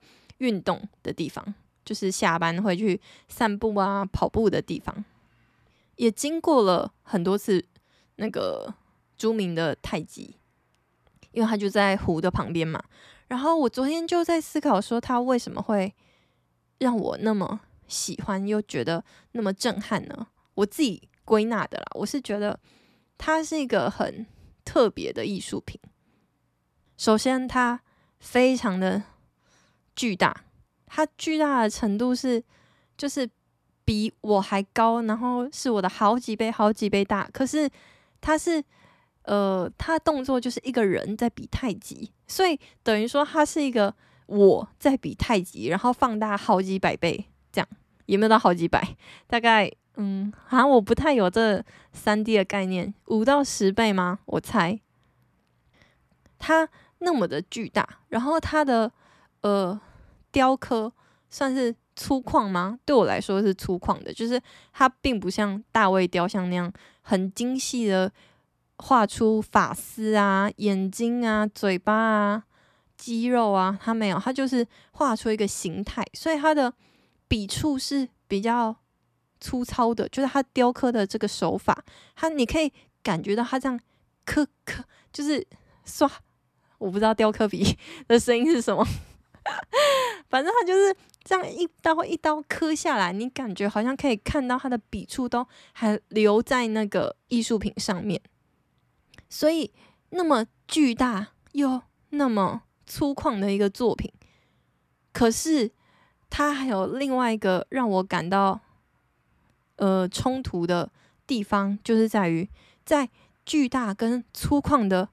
运动的地方，就是下班会去散步啊、跑步的地方。也经过了很多次那个著名的太极，因为它就在湖的旁边嘛。然后我昨天就在思考说，它为什么会让我那么喜欢，又觉得那么震撼呢？我自己归纳的啦，我是觉得它是一个很特别的艺术品。首先，它非常的巨大，它巨大的程度是就是。比我还高，然后是我的好几倍，好几倍大。可是他是，呃，他动作就是一个人在比太极，所以等于说他是一个我在比太极，然后放大好几百倍，这样有没有到好几百？大概嗯，好像我不太有这三 D 的概念，五到十倍吗？我猜，他那么的巨大，然后他的呃雕刻算是。粗犷吗？对我来说是粗犷的，就是它并不像大卫雕像那样很精细的画出发丝啊、眼睛啊、嘴巴啊、肌肉啊，它没有，它就是画出一个形态，所以它的笔触是比较粗糙的，就是它雕刻的这个手法，它你可以感觉到它这样刻刻，就是刷。我不知道雕刻笔的声音是什么，反正它就是。这样一刀一刀磕下来，你感觉好像可以看到他的笔触都还留在那个艺术品上面。所以那么巨大又那么粗犷的一个作品，可是它还有另外一个让我感到呃冲突的地方，就是在于在巨大跟粗犷的